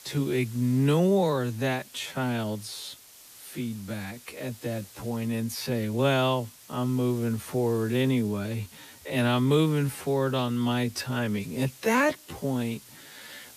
to ignore that child's feedback at that point and say well I'm moving forward anyway and I'm moving forward on my timing. At that point